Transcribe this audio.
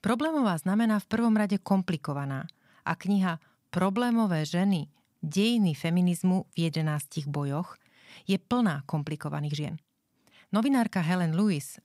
Problémová znamená v prvom rade komplikovaná a kniha Problémové ženy, dejiny feminizmu v 11 bojoch je plná komplikovaných žien. Novinárka Helen Lewis